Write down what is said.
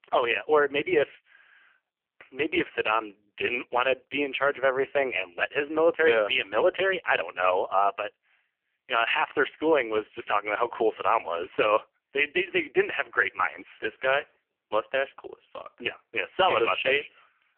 oh yeah or maybe if maybe if saddam didn't want to be in charge of everything and let his military yeah. be a military i don't know uh but you know half their schooling was just talking about how cool saddam was so they they, they didn't have great minds this guy mustache cool as fuck yeah yeah solid mustache. shades